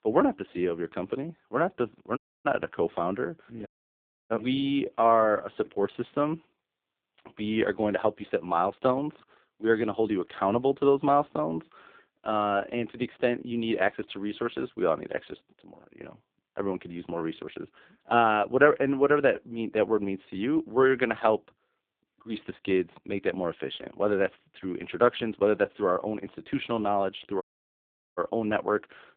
But we're not the CEO of your company. We're not the we're not a co-founder. Mm-hmm. We are a support system. We are going to help you set milestones. We are going to hold you accountable to those milestones. Uh, and to the extent you need access to resources, we all need access to more. You know, everyone could use more resources. Uh, whatever and whatever that mean that word means to you, we're going to help grease the skids, make that more efficient. Whether that's through introductions, whether that's through our own institutional knowledge, through our own network,